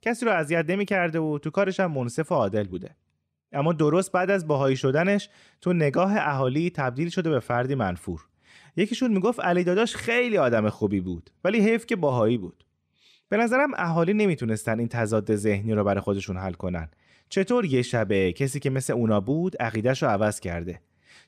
کسی رو اذیت نمیکرده و تو کارش هم منصف و عادل بوده اما درست بعد از باهایی شدنش تو نگاه اهالی تبدیل شده به فردی منفور یکیشون میگفت علی داداش خیلی آدم خوبی بود ولی حیف که باهایی بود به نظرم اهالی نمیتونستن این تضاد ذهنی رو برای خودشون حل کنن چطور یه شبه کسی که مثل اونا بود عقیدش رو عوض کرده